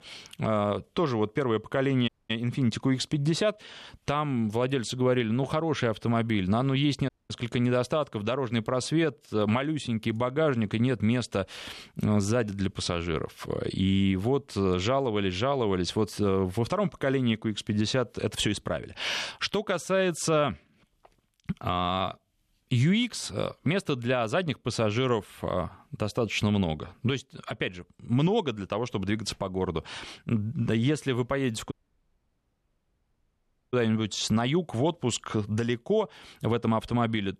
тоже вот первое поколение Infiniti QX50, там владельцы говорили: "Ну хороший автомобиль, но оно есть несколько недостатков: дорожный просвет, малюсенький багажник" нет места сзади для пассажиров. И вот жаловались, жаловались. Вот во втором поколении QX50 это все исправили. Что касается UX, место для задних пассажиров достаточно много. То есть, опять же, много для того, чтобы двигаться по городу. Да, если вы поедете куда-нибудь на юг, в отпуск, далеко в этом автомобиле,